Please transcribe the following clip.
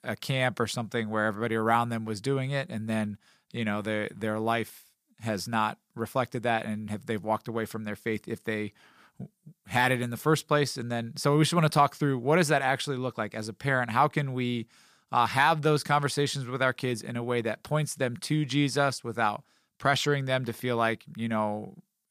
a camp or something where everybody around them was doing it and then you know their their life has not reflected that and have they've walked away from their faith if they had it in the first place and then so we just want to talk through what does that actually look like as a parent how can we uh, have those conversations with our kids in a way that points them to Jesus without pressuring them to feel like you know